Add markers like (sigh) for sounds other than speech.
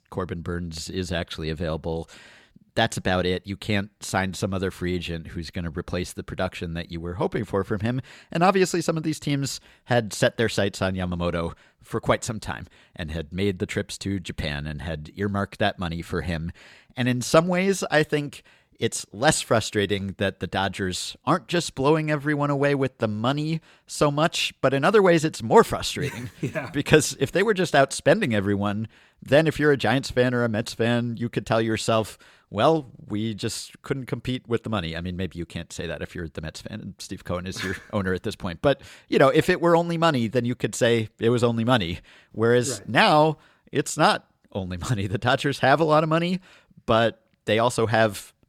Corbin Burns is actually available. That's about it. You can't sign some other free agent who's going to replace the production that you were hoping for from him. And obviously, some of these teams had set their sights on Yamamoto for quite some time and had made the trips to Japan and had earmarked that money for him. And in some ways, I think it's less frustrating that the Dodgers aren't just blowing everyone away with the money so much. But in other ways, it's more frustrating (laughs) yeah. because if they were just outspending everyone, then if you're a Giants fan or a Mets fan, you could tell yourself, well, we just couldn't compete with the money. I mean, maybe you can't say that if you're the Mets fan and Steve Cohen is your owner at this point. But, you know, if it were only money, then you could say it was only money. Whereas right. now, it's not only money. The Dodgers have a lot of money, but they also have